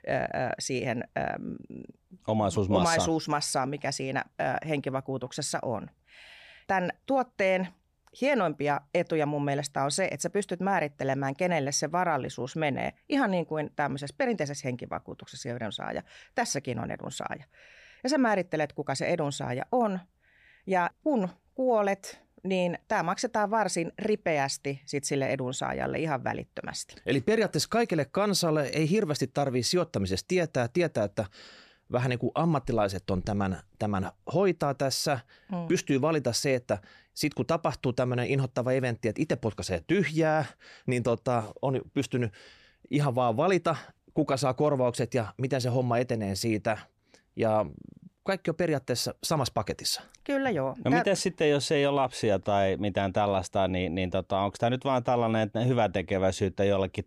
siihen omaisuusmassaan, omaisuusmassaa, mikä siinä henkivakuutuksessa on. Tämän tuotteen hienoimpia etuja mun mielestä on se, että sä pystyt määrittelemään, kenelle se varallisuus menee. Ihan niin kuin tämmöisessä perinteisessä henkivakuutuksessa se edunsaaja. Tässäkin on edunsaaja. Ja sä määrittelet, kuka se edunsaaja on. Ja kun kuolet, niin tämä maksetaan varsin ripeästi sit sille edunsaajalle ihan välittömästi. Eli periaatteessa kaikille kansalle ei hirveästi tarvitse sijoittamisesta tietää, tietää, että Vähän niin kuin ammattilaiset on tämän, tämän hoitaa tässä. Mm. Pystyy valita se, että sitten kun tapahtuu tämmöinen inhottava eventti, että itse tyhjää, niin tota, on pystynyt ihan vaan valita, kuka saa korvaukset ja miten se homma etenee siitä. Ja kaikki on periaatteessa samassa paketissa. Kyllä joo. No tää... mitä sitten, jos ei ole lapsia tai mitään tällaista, niin, niin tota, onko tämä nyt vain tällainen hyvä tekevä syyttä jollekin